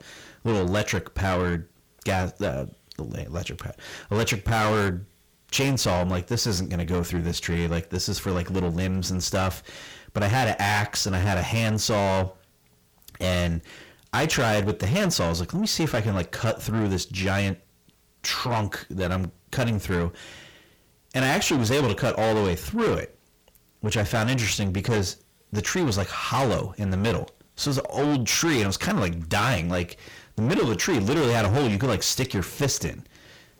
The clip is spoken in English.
little electric powered gas electric uh, electric powered chainsaw i'm like this isn't going to go through this tree like this is for like little limbs and stuff but i had an axe and i had a handsaw and i tried with the handsaws like let me see if i can like cut through this giant trunk that i'm cutting through and i actually was able to cut all the way through it which i found interesting because the tree was like hollow in the middle so it was an old tree and it was kind of like dying like the middle of the tree literally had a hole you could like stick your fist in